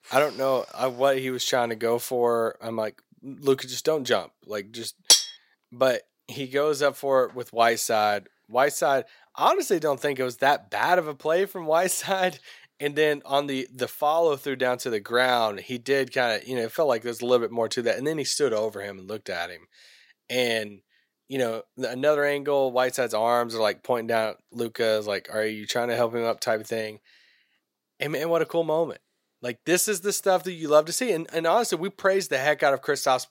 I don't know what he was trying to go for. I'm like, Luca, just don't jump. Like, just. But he goes up for it with Whiteside. Whiteside, honestly, don't think it was that bad of a play from Whiteside. And then on the the follow through down to the ground, he did kind of, you know, it felt like there's a little bit more to that. And then he stood over him and looked at him, and you know, another angle. Whiteside's arms are like pointing down. Luca's like, are you trying to help him up? Type of thing. And man, what a cool moment. Like, this is the stuff that you love to see. And, and honestly, we praised the heck out of Christoph